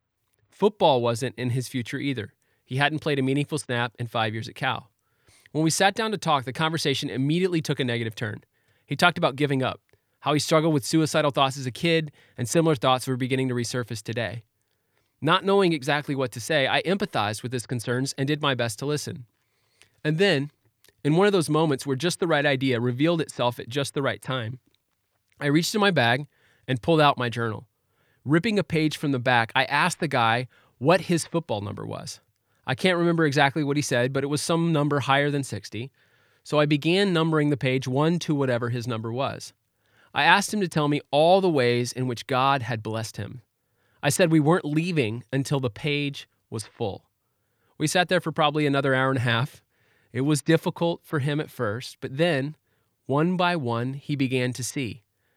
Football wasn't in his future either. He hadn't played a meaningful snap in five years at Cal. When we sat down to talk, the conversation immediately took a negative turn. He talked about giving up, how he struggled with suicidal thoughts as a kid, and similar thoughts were beginning to resurface today. Not knowing exactly what to say, I empathized with his concerns and did my best to listen. And then, in one of those moments where just the right idea revealed itself at just the right time, I reached in my bag and pulled out my journal. Ripping a page from the back, I asked the guy what his football number was. I can't remember exactly what he said, but it was some number higher than 60. So I began numbering the page 1 to whatever his number was. I asked him to tell me all the ways in which God had blessed him. I said we weren't leaving until the page was full. We sat there for probably another hour and a half. It was difficult for him at first, but then one by one, he began to see